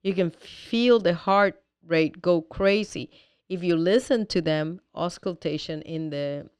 You can feel the heart rate go crazy. If you listen to them, auscultation in the